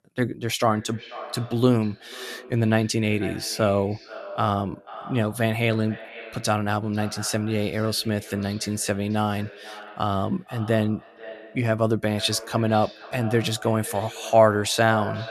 they're they're starting to to bloom in the 1980s so um you know, Van Halen puts out an album, nineteen seventy eight. Aerosmith in nineteen seventy nine, Um, and then you have other bands just coming up, and they're just going for a harder sound.